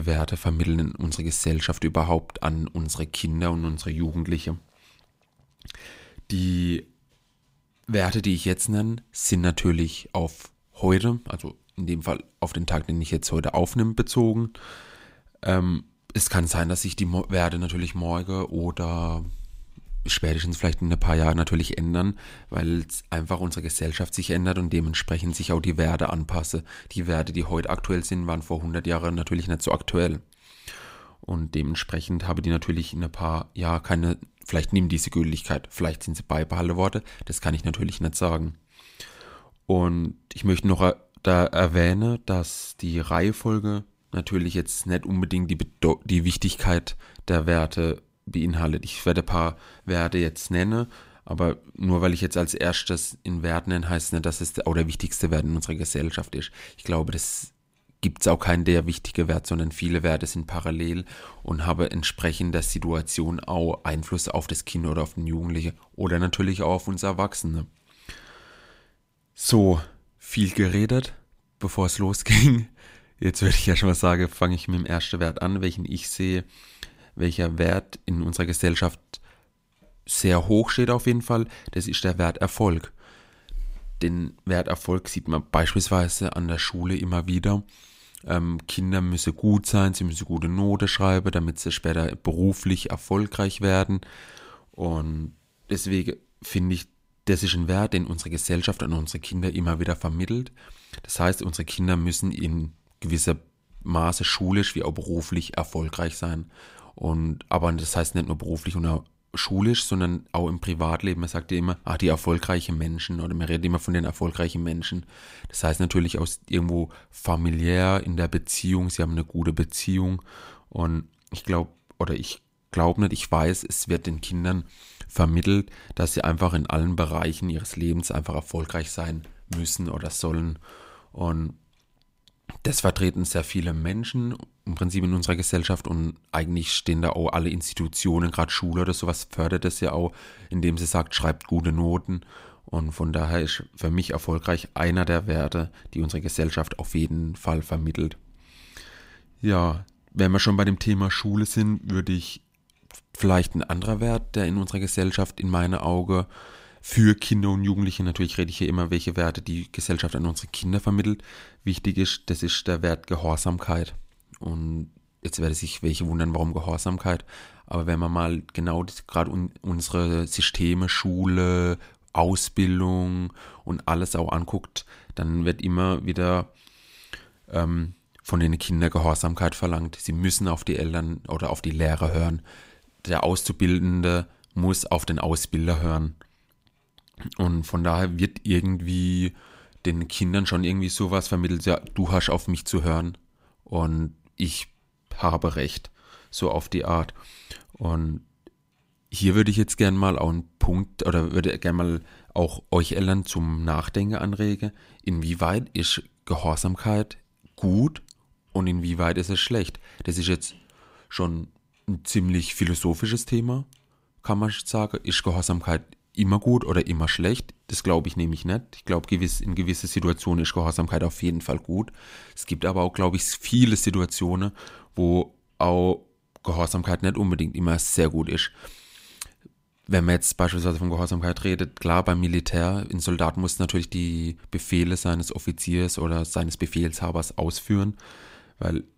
Werte vermitteln unsere Gesellschaft überhaupt an unsere Kinder und unsere Jugendliche. Die... Werte, die ich jetzt nenne, sind natürlich auf heute, also in dem Fall auf den Tag, den ich jetzt heute aufnehme, bezogen. Ähm, es kann sein, dass sich die Mo- Werte natürlich morgen oder spätestens vielleicht in ein paar Jahren natürlich ändern, weil einfach unsere Gesellschaft sich ändert und dementsprechend sich auch die Werte anpasse. Die Werte, die heute aktuell sind, waren vor 100 Jahren natürlich nicht so aktuell. Und dementsprechend habe die natürlich in ein paar Jahren keine Vielleicht nehmen diese Gültigkeit, vielleicht sind sie beibehalte Worte, das kann ich natürlich nicht sagen. Und ich möchte noch da erwähnen, dass die Reihenfolge natürlich jetzt nicht unbedingt die, Be- die Wichtigkeit der Werte beinhaltet. Ich werde ein paar Werte jetzt nennen, aber nur weil ich jetzt als erstes in Wert nenne, heißt das nicht, dass es auch der wichtigste Wert in unserer Gesellschaft ist. Ich glaube, das... Gibt es auch keinen, der wichtige Wert, sondern viele Werte sind parallel und haben entsprechend der Situation auch Einfluss auf das Kind oder auf den Jugendlichen oder natürlich auch auf uns Erwachsene. So, viel geredet, bevor es losging. Jetzt würde ich ja schon mal sagen, fange ich mit dem ersten Wert an, welchen ich sehe, welcher Wert in unserer Gesellschaft sehr hoch steht auf jeden Fall. Das ist der Wert Erfolg. Den Wert Erfolg sieht man beispielsweise an der Schule immer wieder. Kinder müssen gut sein, sie müssen gute Noten schreiben, damit sie später beruflich erfolgreich werden. Und deswegen finde ich, das ist ein Wert, den unsere Gesellschaft an unsere Kinder immer wieder vermittelt. Das heißt, unsere Kinder müssen in gewisser Maße schulisch wie auch beruflich erfolgreich sein. Und aber das heißt nicht nur beruflich und auch schulisch, sondern auch im Privatleben, Er sagt ja immer, ach, die erfolgreichen Menschen, oder man redet immer von den erfolgreichen Menschen. Das heißt natürlich aus irgendwo familiär in der Beziehung, sie haben eine gute Beziehung. Und ich glaube oder ich glaube nicht, ich weiß, es wird den Kindern vermittelt, dass sie einfach in allen Bereichen ihres Lebens einfach erfolgreich sein müssen oder sollen. Und das vertreten sehr viele Menschen im Prinzip in unserer Gesellschaft und eigentlich stehen da auch alle Institutionen gerade Schule oder sowas fördert es ja auch indem sie sagt schreibt gute noten und von daher ist für mich erfolgreich einer der werte die unsere gesellschaft auf jeden fall vermittelt ja wenn wir schon bei dem thema schule sind würde ich vielleicht ein anderer wert der in unserer gesellschaft in meine augen für Kinder und Jugendliche natürlich rede ich hier immer, welche Werte die Gesellschaft an unsere Kinder vermittelt. Wichtig ist, das ist der Wert Gehorsamkeit. Und jetzt werde sich welche wundern, warum Gehorsamkeit. Aber wenn man mal genau das, gerade unsere Systeme, Schule, Ausbildung und alles auch anguckt, dann wird immer wieder ähm, von den Kindern Gehorsamkeit verlangt. Sie müssen auf die Eltern oder auf die Lehrer hören. Der Auszubildende muss auf den Ausbilder hören. Und von daher wird irgendwie den Kindern schon irgendwie sowas vermittelt, ja, du hast auf mich zu hören und ich habe recht, so auf die Art. Und hier würde ich jetzt gern mal auch einen Punkt oder würde gerne mal auch euch erlernen, zum Nachdenken anregen. Inwieweit ist Gehorsamkeit gut und inwieweit ist es schlecht? Das ist jetzt schon ein ziemlich philosophisches Thema, kann man sagen. Ist Gehorsamkeit? immer gut oder immer schlecht? Das glaube ich nämlich nicht. Ich glaube, gewiss, in gewisse Situationen ist Gehorsamkeit auf jeden Fall gut. Es gibt aber auch, glaube ich, viele Situationen, wo auch Gehorsamkeit nicht unbedingt immer sehr gut ist. Wenn man jetzt beispielsweise von Gehorsamkeit redet, klar beim Militär: Ein Soldat muss natürlich die Befehle seines Offiziers oder seines Befehlshabers ausführen. Weil